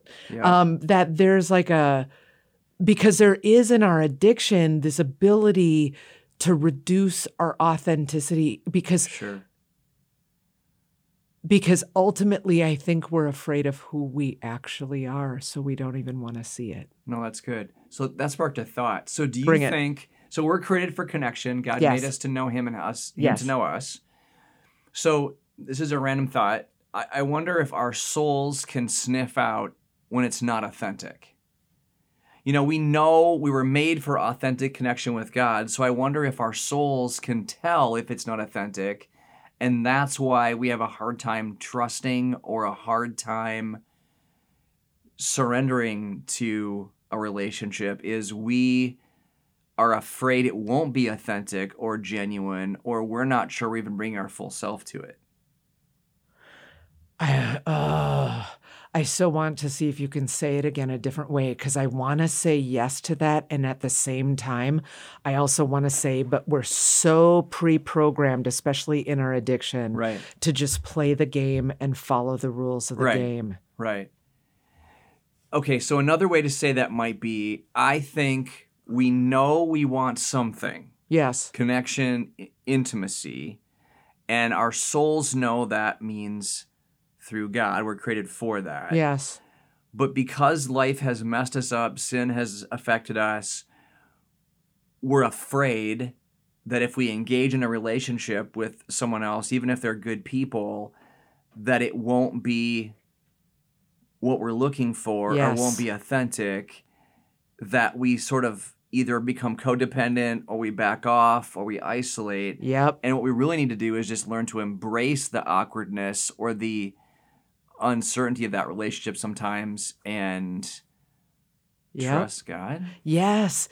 yeah. um, that there's like a because there is in our addiction this ability to reduce our authenticity because sure. because ultimately i think we're afraid of who we actually are so we don't even want to see it no that's good so that sparked a thought so do you Bring think it. so we're created for connection god yes. made us to know him and us yes. to know us so, this is a random thought. I-, I wonder if our souls can sniff out when it's not authentic. You know, we know we were made for authentic connection with God. So, I wonder if our souls can tell if it's not authentic. And that's why we have a hard time trusting or a hard time surrendering to a relationship, is we. Are afraid it won't be authentic or genuine, or we're not sure we even bring our full self to it. I, oh, I so want to see if you can say it again a different way because I want to say yes to that, and at the same time, I also want to say, but we're so pre-programmed, especially in our addiction, right. to just play the game and follow the rules of the right. game. Right. Okay. So another way to say that might be, I think. We know we want something. Yes. Connection, intimacy. And our souls know that means through God. We're created for that. Yes. But because life has messed us up, sin has affected us, we're afraid that if we engage in a relationship with someone else, even if they're good people, that it won't be what we're looking for yes. or won't be authentic, that we sort of either become codependent or we back off or we isolate yep and what we really need to do is just learn to embrace the awkwardness or the uncertainty of that relationship sometimes and yep. trust god yes